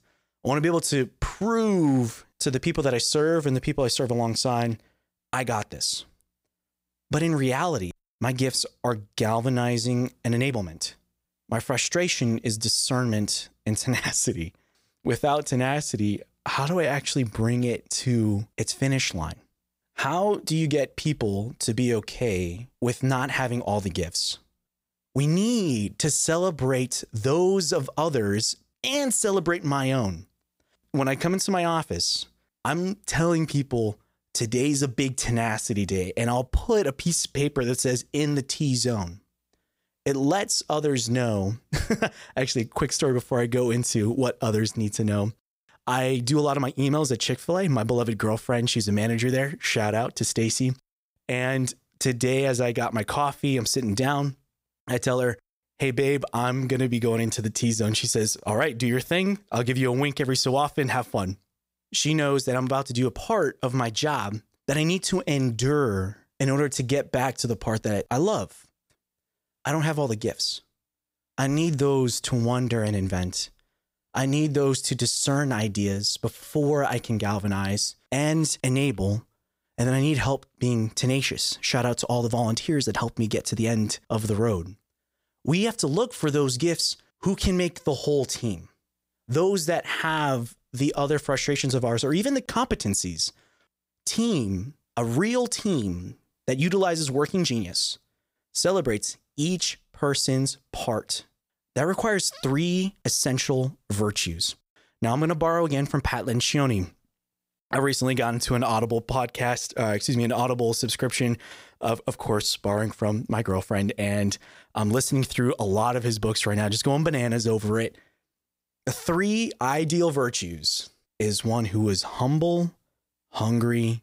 I want to be able to prove to the people that I serve and the people I serve alongside, I got this. But in reality, my gifts are galvanizing and enablement. My frustration is discernment and tenacity. Without tenacity, how do I actually bring it to its finish line? How do you get people to be okay with not having all the gifts? We need to celebrate those of others and celebrate my own when i come into my office i'm telling people today's a big tenacity day and i'll put a piece of paper that says in the t-zone it lets others know actually quick story before i go into what others need to know i do a lot of my emails at chick-fil-a my beloved girlfriend she's a manager there shout out to stacy and today as i got my coffee i'm sitting down i tell her Hey, babe, I'm going to be going into the T zone. She says, All right, do your thing. I'll give you a wink every so often. Have fun. She knows that I'm about to do a part of my job that I need to endure in order to get back to the part that I love. I don't have all the gifts. I need those to wonder and invent. I need those to discern ideas before I can galvanize and enable. And then I need help being tenacious. Shout out to all the volunteers that helped me get to the end of the road. We have to look for those gifts who can make the whole team. Those that have the other frustrations of ours or even the competencies. Team, a real team that utilizes working genius, celebrates each person's part. That requires three essential virtues. Now I'm gonna borrow again from Pat Lencioni. I recently got into an Audible podcast, uh, excuse me, an Audible subscription, of of course, borrowing from my girlfriend, and I'm listening through a lot of his books right now. Just going bananas over it. The three ideal virtues is one who is humble, hungry,